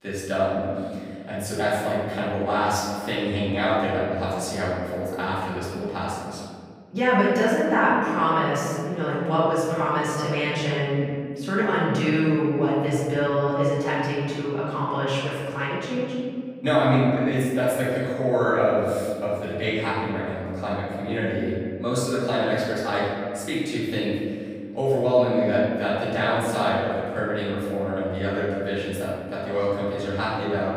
this done, and so that's like kind of the last thing hanging out there that we'll have to see how it unfolds after this bill passes. Yeah, but doesn't that promise, you know, like what was promised to Mansion? sort of undo what this bill is attempting to accomplish with climate change? No, I mean it's that's like the core of of the debate happening right now in the climate community. Most of the climate experts I speak to think overwhelmingly that that the downside of the permitting reform and the other provisions that that the oil companies are happy about